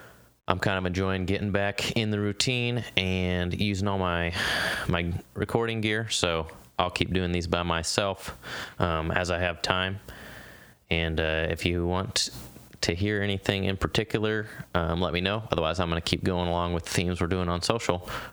I'm kind of enjoying getting back in the routine and using all my my recording gear. so I'll keep doing these by myself um, as I have time. And uh, if you want to hear anything in particular, um, let me know. otherwise I'm going to keep going along with the themes we're doing on social.